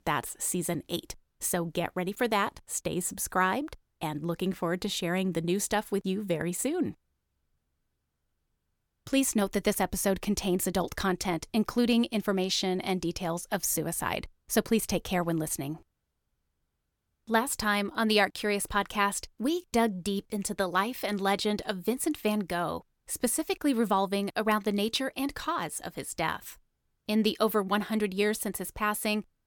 That's season eight. So, get ready for that, stay subscribed, and looking forward to sharing the new stuff with you very soon. Please note that this episode contains adult content, including information and details of suicide. So please take care when listening. Last time on the Art Curious podcast, we dug deep into the life and legend of Vincent van Gogh, specifically revolving around the nature and cause of his death. In the over 100 years since his passing,